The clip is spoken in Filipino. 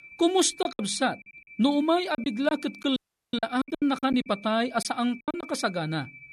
Kumusta kabsat? No umay abigla kat kalaatan na kanipatay asa ang ka nakasagana.